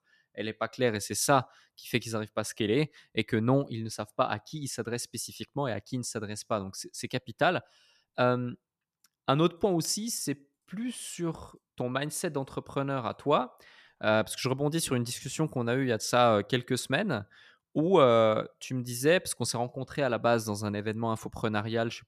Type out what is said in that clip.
elle n'est pas claire et c'est ça qui fait qu'ils n'arrivent pas ce qu'elle est et que non ils ne savent pas à qui ils s'adressent spécifiquement et à qui ils ne s'adressent pas donc c'est, c'est capital euh, un autre point aussi c'est plus sur ton mindset d'entrepreneur à toi euh, parce que je rebondis sur une discussion qu'on a eu il y a de ça euh, quelques semaines où euh, tu me disais parce qu'on s'est rencontré à la base dans un événement infoprenarial je